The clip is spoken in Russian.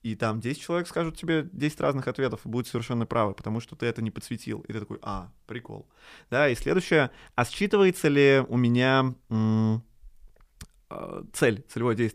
И там 10 человек скажут тебе 10 разных ответов, и будет совершенно правы, потому что ты это не подсветил. И ты такой, а, прикол. Да, и следующее, а считывается ли у меня м- м- цель, целевое